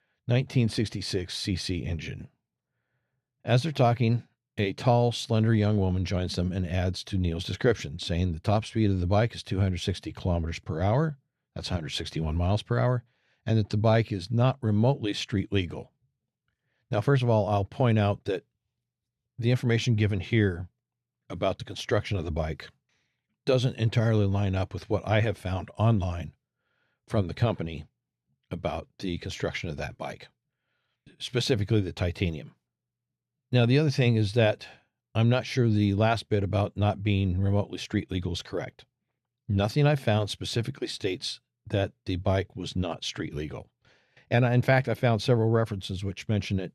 1966cc engine. As they're talking, a tall, slender young woman joins them and adds to Neil's description, saying the top speed of the bike is 260 kilometers per hour. That's 161 miles per hour. And that the bike is not remotely street legal. Now, first of all, I'll point out that. The information given here about the construction of the bike doesn't entirely line up with what I have found online from the company about the construction of that bike, specifically the titanium. Now, the other thing is that I'm not sure the last bit about not being remotely street legal is correct. Nothing I found specifically states that the bike was not street legal. And I, in fact, I found several references which mention it